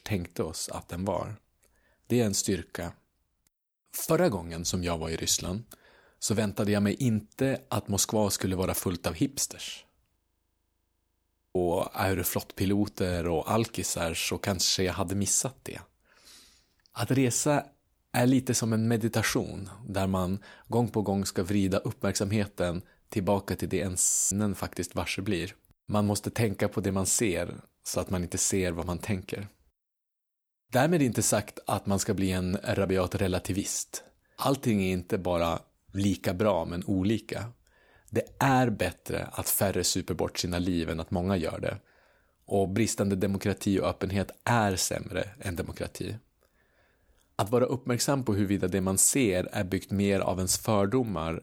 tänkte oss att den var. Det är en styrka. Förra gången som jag var i Ryssland så väntade jag mig inte att Moskva skulle vara fullt av hipsters. Aeroflot-piloter och alkisar så kanske jag hade missat det. Att resa är lite som en meditation där man gång på gång ska vrida uppmärksamheten tillbaka till det ens sinnen faktiskt det blir. Man måste tänka på det man ser så att man inte ser vad man tänker. Därmed inte sagt att man ska bli en rabiat relativist. Allting är inte bara lika bra, men olika. Det är bättre att färre super bort sina liv än att många gör det. Och bristande demokrati och öppenhet är sämre än demokrati. Att vara uppmärksam på huruvida det man ser är byggt mer av ens fördomar